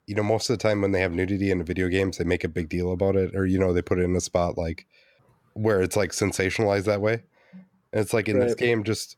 you know most of the time when they have nudity in video games they make a big deal about it or you know they put it in a spot like where it's like sensationalized that way. And it's like in right. this game, just